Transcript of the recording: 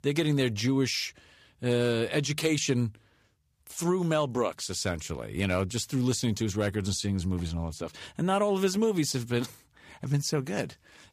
they're getting their Jewish uh, education through Mel Brooks, essentially. You know, just through listening to his records and seeing his movies and all that stuff. And not all of his movies have been. i Have been so good,